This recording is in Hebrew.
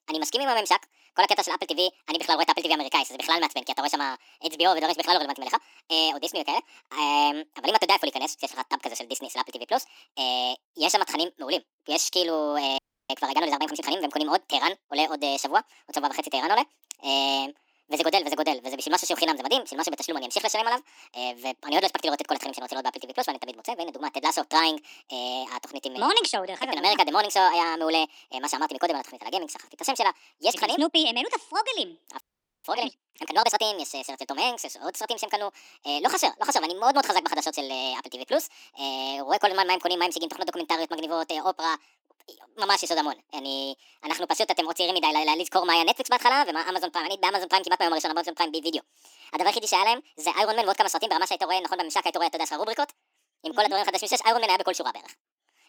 אני מסכים עם הממשק, כל הקטע של אפל TV, אני בכלל רואה את אפל TV אמריקאי שזה בכלל מעצבן כי אתה רואה שמה. HBO, ודברים שבכלל לא רלוונטיים אליך, או דיסני וכאלה. אבל אם אתה יודע איפה להיכנס, שיש לך טאב כזה של דיסני, של אפל טי.וי פלוס, יש שם תכנים מעולים. יש כאילו, כבר הגענו לזה 40-50 תכנים והם קונים עוד, טהרן עולה עוד שבוע, עוד שבוע וחצי טהרן עולה. וזה גודל וזה גודל וזה בשביל משהו שהוא חינם זה מדהים בשביל משהו בתשלום אני אמשיך לשלם עליו. ואני עוד לא הספקתי לראות את כל התכנים שאני רוצה לראות באפל טי ופלוס ואני תמיד מוצא והנה דוגמת תדלסו טריינג. התוכנית עם מורנינג שואו דרך אגב. קפטן אמריקה דה מורנינג שואו היה מעולה מה שאמרתי מקודם על התוכנית על הגיימינג שכחתי את השם שלה. יש תכנים. הם העלו את הפרוגלים. הפרוגלים. הם קנו הרבה סרטים, יש סרט של תום הנקס, יש עוד סרטים שהם קנו. לא חשר, לא חשר, ואני מאוד מאוד חזק בחדשות של אפל טיווי פלוס. הוא רואה כל הזמן מה הם קונים, מה הם משיגים, תוכנות דוקומנטריות מגניבות, אופרה, ממש יש עוד המון. אני... אנחנו פשוט, אתם עוד צעירים מדי, לזכור מה היה נטפליקס בהתחלה, ומה אמזון פריים, אני באמזון פריים כמעט מהיום הראשון, אמזון פריים בוידאו. הדבר היחידי שהיה להם זה איירון מן ועוד כמה סרטים ברמה שהיית רואה נכון בממשק היית רואה אתה יודע יש לך רובריקות. עם mm-hmm. כל הדברים החדשים שיש איירון מן היה בכל שורה